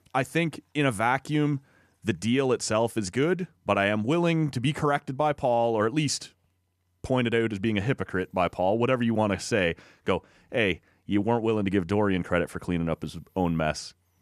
i think in a vacuum the deal itself is good, but I am willing to be corrected by Paul or at least pointed out as being a hypocrite by Paul. Whatever you want to say, go, hey, you weren't willing to give Dorian credit for cleaning up his own mess.